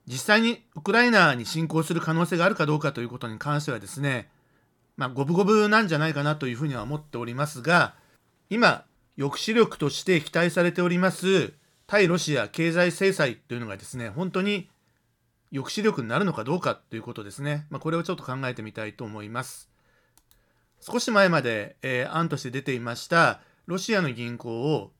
実際にウクライナに侵攻する可能性があるかどうかということに関してはですね、まあ、五分五分なんじゃないかなというふうには思っておりますが、今、抑止力として期待されております、対ロシア経済制裁というのがですね、本当に抑止力になるのかどうかということですね。まあ、これをちょっと考えてみたいと思います。少し前まで案として出ていました、ロシアの銀行を